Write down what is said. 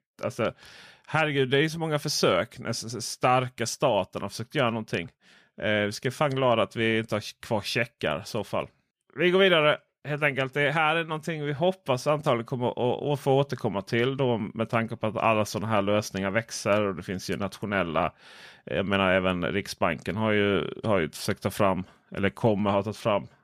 alltså, herregud, det är ju så många försök. Nästa starka staten har försökt göra någonting. Eh, vi ska fångla glada att vi inte har kvar checkar i så fall. Vi går vidare helt enkelt. Det här är någonting vi hoppas antagligen kommer att få återkomma till. Då, med tanke på att alla sådana här lösningar växer och det finns ju nationella. Jag menar, även Riksbanken har ju, har ju försökt ta fram eller kommer ha tagit fram